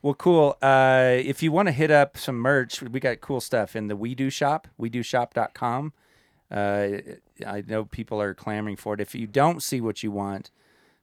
well cool uh, if you want to hit up some merch we got cool stuff in the we do shop we do shop.com uh, i know people are clamoring for it if you don't see what you want